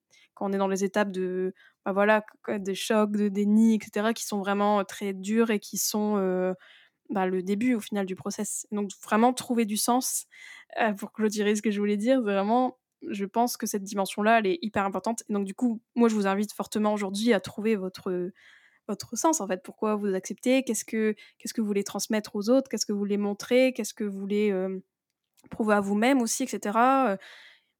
quand on est dans les étapes de bah voilà des chocs de déni etc qui sont vraiment très durs et qui sont euh, bah, le début au final du process donc vraiment trouver du sens euh, pour clôturer ce que je voulais dire vraiment je pense que cette dimension là elle est hyper importante et donc du coup moi je vous invite fortement aujourd'hui à trouver votre euh, votre sens en fait. Pourquoi vous acceptez Qu'est-ce que qu'est-ce que vous voulez transmettre aux autres Qu'est-ce que vous voulez montrer Qu'est-ce que vous voulez euh, prouver à vous-même aussi, etc. Euh...